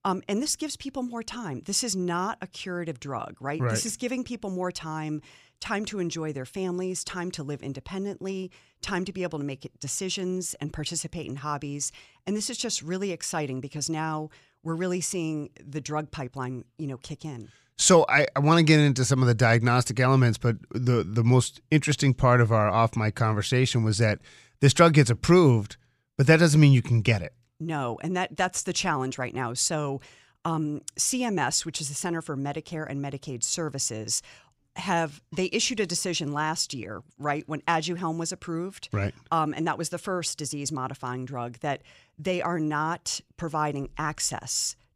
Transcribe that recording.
Um, and this gives people more time this is not a curative drug right? right this is giving people more time time to enjoy their families time to live independently time to be able to make decisions and participate in hobbies and this is just really exciting because now we're really seeing the drug pipeline you know kick in so i, I want to get into some of the diagnostic elements but the, the most interesting part of our off-mic conversation was that this drug gets approved but that doesn't mean you can get it no, and that, that's the challenge right now. So, um, CMS, which is the Center for Medicare and Medicaid Services, have they issued a decision last year? Right when adjuhelm was approved, right, um, and that was the first disease modifying drug that they are not providing access